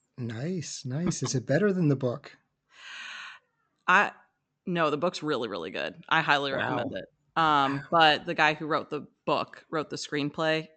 Nice. Nice. is it better than the book? I. No, the book's really, really good. I highly recommend wow. it. Um, but the guy who wrote the book wrote the screenplay